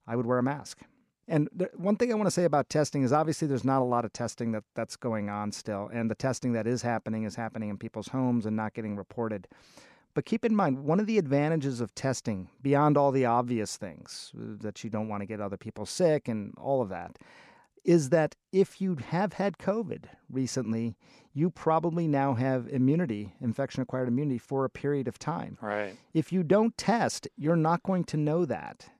I would wear a mask. And the one thing I want to say about testing is obviously there's not a lot of testing that, that's going on still. And the testing that is happening is happening in people's homes and not getting reported. But keep in mind, one of the advantages of testing, beyond all the obvious things that you don't want to get other people sick and all of that, is that if you have had COVID recently, you probably now have immunity, infection-acquired immunity, for a period of time. Right. If you don't test, you're not going to know that.